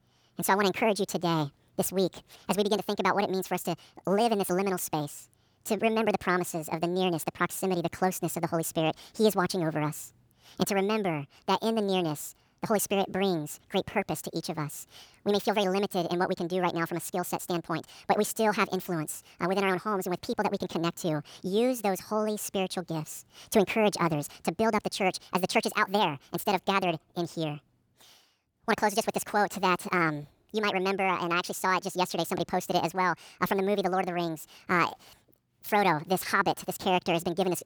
and so i want to encourage you today this week as we begin to think about what it means for us to live in this liminal space to remember the promises of the nearness the proximity the closeness of the holy spirit he is watching over us and to remember that in the nearness, the Holy Spirit brings great purpose to each of us. We may feel very limited in what we can do right now from a skill set standpoint, but we still have influence uh, within our own homes and with people that we can connect to. Use those holy spiritual gifts to encourage others, to build up the church as the church is out there instead of gathered in here. I want to close just with this quote that um, you might remember, and I actually saw it just yesterday. Somebody posted it as well uh, from the movie *The Lord of the Rings*. Uh, Frodo, this Hobbit, this character, has been given this